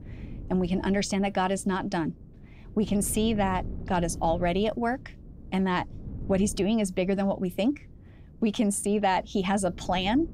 And we can understand that God is not done. We can see that God is already at work and that what he's doing is bigger than what we think. We can see that he has a plan,